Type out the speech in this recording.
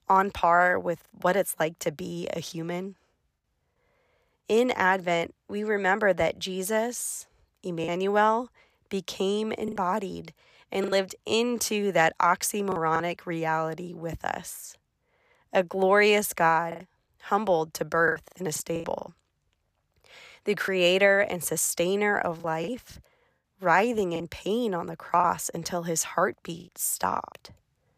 on par with what it's like to be a human. In Advent, we remember that Jesus, Emmanuel, became embodied and lived into that oxymoronic reality with us a glorious God humbled to birth in a stable, the creator and sustainer of life, writhing in pain on the cross until his heartbeat stopped.